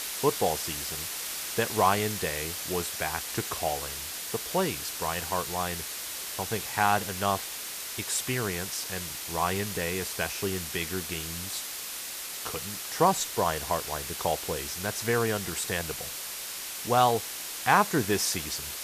football season that Ryan Day was back to calling. The plays. Brian Hartline, I don't think, had enough experience, and Ryan Day, especially in bigger games, couldn't trust Brian Hartline to call plays, and that's very understandable. Well, after this season,